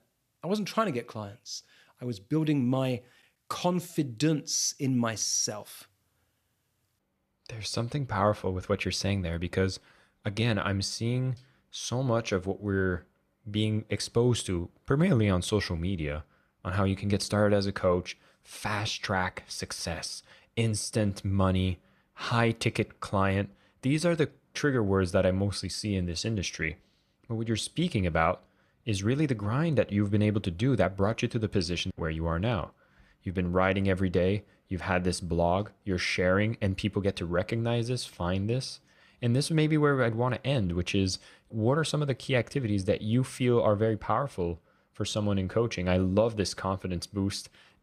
I wasn't trying to get clients, I was building my confidence in myself. There's something powerful with what you're saying there because, again, I'm seeing. So much of what we're being exposed to, primarily on social media, on how you can get started as a coach, fast track success, instant money, high ticket client. These are the trigger words that I mostly see in this industry. But what you're speaking about is really the grind that you've been able to do that brought you to the position where you are now. You've been writing every day, you've had this blog, you're sharing, and people get to recognize this, find this. And this may be where I'd want to end, which is what are some of the key activities that you feel are very powerful for someone in coaching? I love this confidence boost